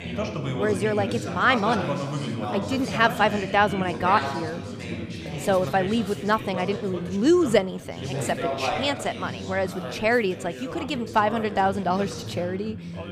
Whereas you're like, it's my money i didn't have 500000 when i got here so if i leave with nothing i didn't really lose anything except a chance at money whereas with charity it's like you could have given $500000 to charity